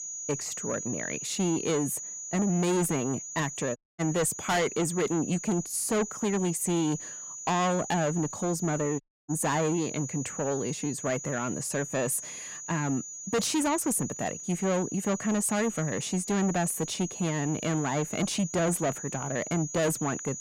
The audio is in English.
extraordinary. She is an amazing actress, and this part is written. You can so clearly see. All of Nicole's mother's anxiety and control issues right there on the surface. Um, but she's also sympathetic. You feel, you feel kind of sorry for her. She's doing the best that she can in life and she does love her daughter and does want good